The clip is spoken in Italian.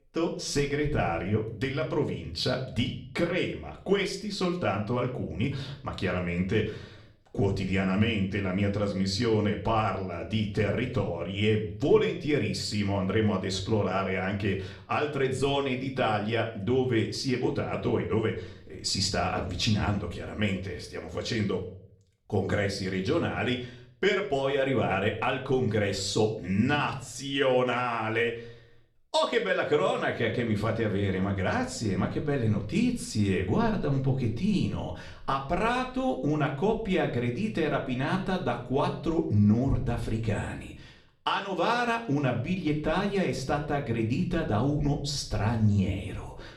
segretario della provincia di Crema. Questi soltanto alcuni, ma chiaramente... Quotidianamente la mia trasmissione parla di territori e volentierissimo andremo ad esplorare anche altre zone d'Italia dove si è votato e dove si sta avvicinando, chiaramente stiamo facendo congressi regionali per poi arrivare al congresso nazionale. Oh, che bella cronaca che mi fate avere, ma grazie, ma che belle notizie. Guarda un pochettino. A Prato una coppia aggredita e rapinata da quattro nordafricani. A Novara una bigliettaia è stata aggredita da uno straniero.